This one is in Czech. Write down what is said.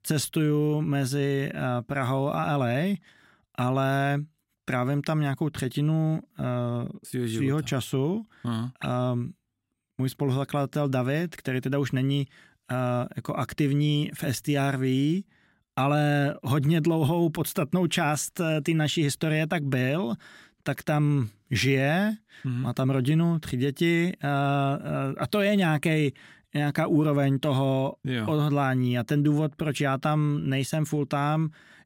cestuju mezi Prahou a LA, ale trávím tam nějakou třetinu uh, svého času no. uh, můj spoluzakladatel David, který teda už není uh, jako aktivní v STRV, ale hodně dlouhou podstatnou část té naší historie tak byl, tak tam žije, mm-hmm. má tam rodinu, tři děti a, a to je nějaký, nějaká úroveň toho odhodlání a ten důvod, proč já tam nejsem full